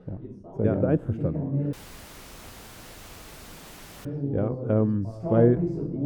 Sehr der der gerne. einverstanden. Ja, ähm, weil.